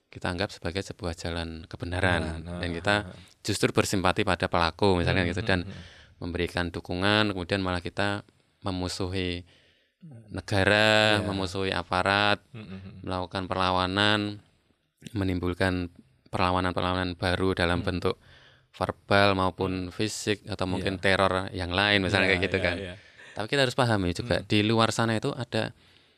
Kita anggap sebagai sebuah jalan kebenaran, nah, nah. dan kita justru bersimpati pada pelaku, misalnya hmm. gitu, dan hmm. memberikan dukungan, kemudian malah kita memusuhi negara, yeah. memusuhi aparat, hmm. melakukan perlawanan, menimbulkan perlawanan-perlawanan baru dalam hmm. bentuk verbal maupun fisik, atau mungkin yeah. teror yang lain, misalnya yeah, kayak gitu yeah, kan. Yeah. Tapi kita harus pahami juga hmm. di luar sana itu ada